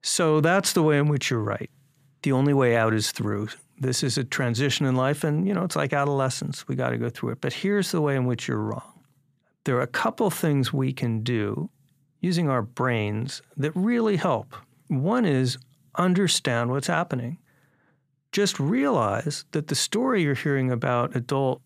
so that's the way in which you're right the only way out is through this is a transition in life and you know it's like adolescence we got to go through it but here's the way in which you're wrong there are a couple things we can do using our brains that really help one is understand what's happening just realize that the story you're hearing about adult